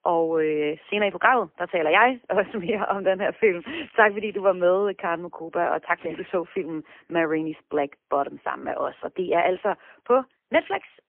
Og øh, senere i programmet, der taler jeg også mere om den her film. Tak fordi du var med, Karen Mokuba, og tak fordi yes. du så filmen Marini's Black Bottom sammen med os. Og det er altså på Netflix,